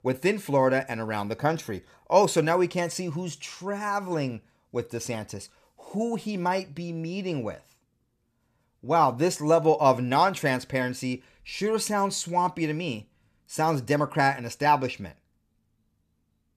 within Florida and around the country. Oh, so now we can't see who's traveling with DeSantis, who he might be meeting with. Wow, this level of non transparency sure sounds swampy to me. Sounds Democrat and establishment.